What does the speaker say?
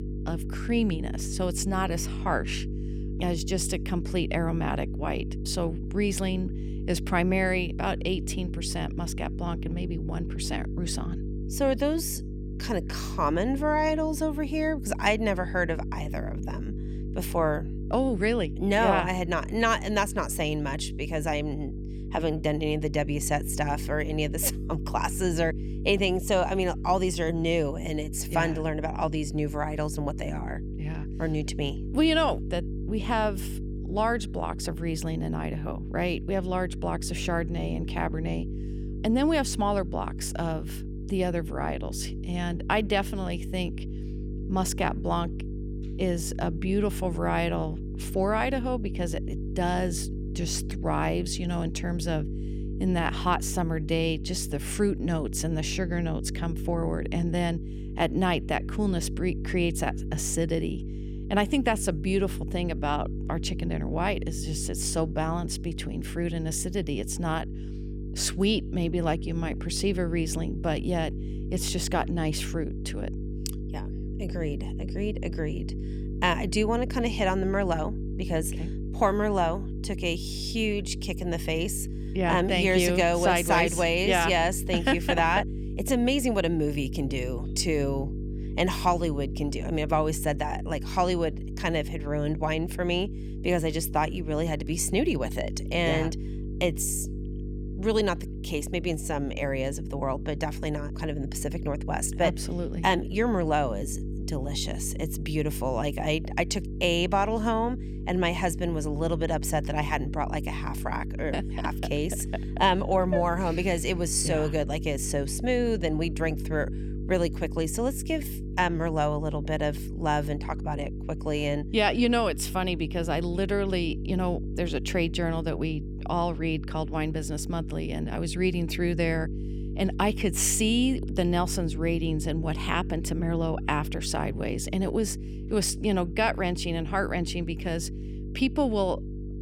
of creaminess, so it's not as harsh as just a complete aromatic white. So Riesling is primary, about 18% Muscat Blanc and maybe 1% Roussanne. So are those kind of common varietals over here because I'd never heard of either of them before. Oh, really? No, yeah. I had not. Not and that's not saying much because I'm haven't done any of the W set stuff or any of the song classes or anything. So, I mean, all these are new and it's fun yeah. to learn about all these new varietals and what they are. Yeah. Or new to me. Well, you know that we have large blocks of Riesling in Idaho, right? We have large blocks of Chardonnay and Cabernet. And then we have smaller blocks of the other varietals and i definitely think muscat blanc is a beautiful varietal for idaho because it does just thrives you know in terms of in that hot summer day just the fruit notes and the sugar notes come forward and then at night that coolness creates that acidity and i think that's a beautiful thing about our chicken dinner white is just it's so balanced between fruit and acidity it's not sweet maybe like you might perceive a riesling but yet it's just got nice fruit to it yeah agreed agreed agreed uh, i do want to kind of hit on the merlot because okay. poor merlot took a huge kick in the face yeah, um, years you. ago with sideways, sideways. Yeah. yes thank you for that it's amazing what a movie can do to and hollywood can do i mean i've always said that like hollywood kind of had ruined wine for me because i just thought you really had to be snooty with it and yeah. it's Really, not the case, maybe in some areas of the world, but definitely not kind of in the Pacific Northwest, but absolutely. um your merlot is delicious. It's beautiful. like i I took a bottle home, and my husband was a little bit upset that I hadn't brought like a half rack or half case um or more home because it was so yeah. good, like it is so smooth, and we drink through. It. Really quickly. So let's give um, Merlot a little bit of love and talk about it quickly. And yeah, you know, it's funny because I literally, you know, there's a trade journal that we all read called Wine Business Monthly. And I was reading through there and I could see the Nelson's ratings and what happened to Merlot after Sideways. And it was, it was, you know, gut wrenching and heart wrenching because people will